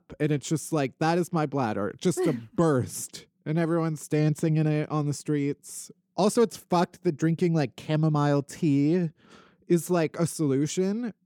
And it's just like, that is my bladder, just a burst. And everyone's dancing in it on the streets. Also, it's fucked that drinking like chamomile tea is like a solution.